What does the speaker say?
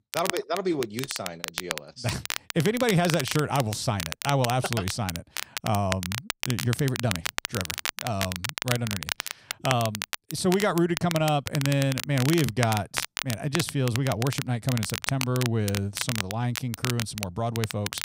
that'll be that'll be what you sign at GLS. if anybody has that shirt, I will sign it. I will absolutely sign it. Um, your favorite dummy, Trevor, um, right underneath. Um, so we got rooted coming up, and then man, we have got. Man, it just feels we got worship night coming in September with some of the Lion King crew and some more Broadway folks.